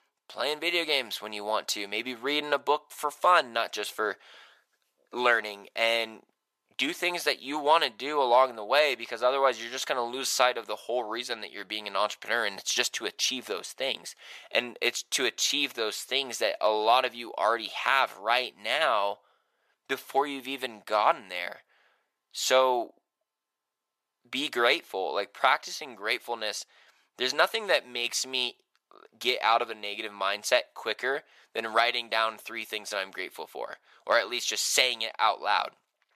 playing video games when you want to. Maybe reading a book for fun, not just for learning and do things that you want to do along the way because otherwise you're just going to lose sight of the whole reason that you're being an entrepreneur. And it's just to achieve those things. And it's to achieve those things that a lot of you already have right now before you've even gotten there. So, be grateful, like practicing gratefulness. There's nothing that makes me get out of a negative mindset quicker than writing down three things that I'm grateful for, or at least just saying it out loud.